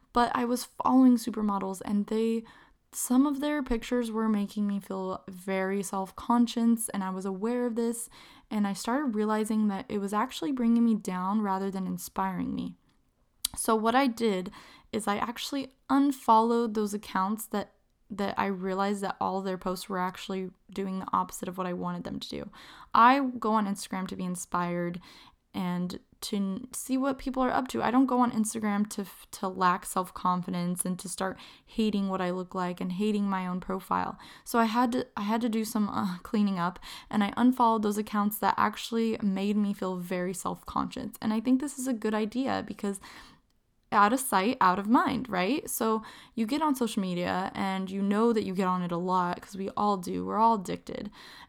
But I was following supermodels and they some of their pictures were making me feel very self-conscious and i was aware of this and i started realizing that it was actually bringing me down rather than inspiring me so what i did is i actually unfollowed those accounts that that i realized that all their posts were actually doing the opposite of what i wanted them to do i go on instagram to be inspired and to see what people are up to, I don't go on Instagram to, to lack self confidence and to start hating what I look like and hating my own profile. So I had to, I had to do some uh, cleaning up, and I unfollowed those accounts that actually made me feel very self conscious. And I think this is a good idea because out of sight, out of mind, right? So you get on social media and you know that you get on it a lot, because we all do. We're all addicted.